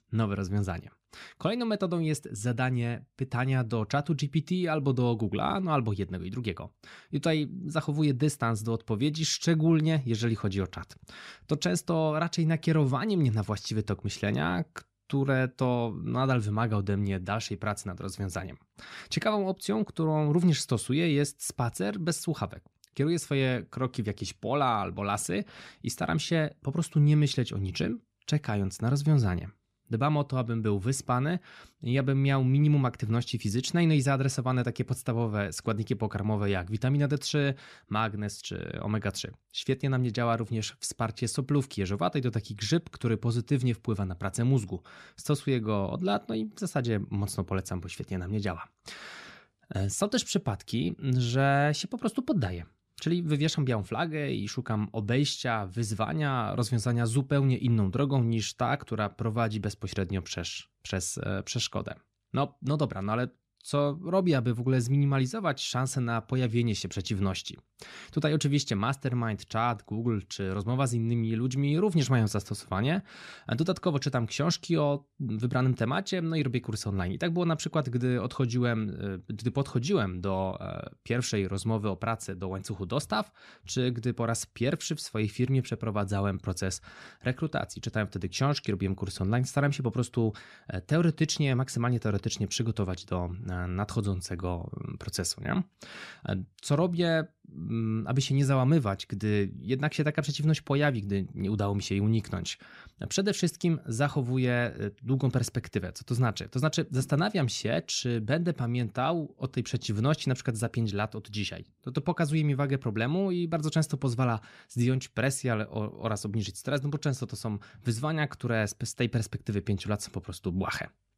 nowe rozwiązanie. Kolejną metodą jest zadanie pytania do czatu GPT albo do Google'a, no albo jednego i drugiego. I tutaj zachowuję dystans do odpowiedzi, szczególnie jeżeli chodzi o czat. To często raczej nakierowanie mnie na właściwy tok myślenia, które to nadal wymaga ode mnie dalszej pracy nad rozwiązaniem. Ciekawą opcją, którą również stosuję jest spacer bez słuchawek. Kieruję swoje kroki w jakieś pola albo lasy i staram się po prostu nie myśleć o niczym, czekając na rozwiązanie. Dbam o to, abym był wyspany i abym miał minimum aktywności fizycznej, no i zaadresowane takie podstawowe składniki pokarmowe jak witamina D3, magnez czy omega-3. Świetnie na mnie działa również wsparcie soplówki jeżowatej, to taki grzyb, który pozytywnie wpływa na pracę mózgu. Stosuję go od lat, no i w zasadzie mocno polecam, bo świetnie nam mnie działa. Są też przypadki, że się po prostu poddaję. Czyli wywieszam białą flagę i szukam odejścia, wyzwania, rozwiązania zupełnie inną drogą niż ta, która prowadzi bezpośrednio przez, przez e, przeszkodę. No, no dobra, no ale co robi, aby w ogóle zminimalizować szansę na pojawienie się przeciwności. Tutaj oczywiście mastermind, chat, Google czy rozmowa z innymi ludźmi również mają zastosowanie. Dodatkowo czytam książki o wybranym temacie, no i robię kurs online. I tak było na przykład, gdy, odchodziłem, gdy podchodziłem do pierwszej rozmowy o pracy do łańcuchu dostaw, czy gdy po raz pierwszy w swojej firmie przeprowadzałem proces rekrutacji. Czytałem wtedy książki, robiłem kurs online, staram się po prostu teoretycznie, maksymalnie teoretycznie przygotować do Nadchodzącego procesu. Nie? Co robię, aby się nie załamywać, gdy jednak się taka przeciwność pojawi, gdy nie udało mi się jej uniknąć? Przede wszystkim zachowuję długą perspektywę. Co to znaczy? To znaczy, zastanawiam się, czy będę pamiętał o tej przeciwności na przykład za 5 lat od dzisiaj. No to pokazuje mi wagę problemu i bardzo często pozwala zdjąć presję ale, oraz obniżyć stres, no bo często to są wyzwania, które z tej perspektywy 5 lat są po prostu błahe.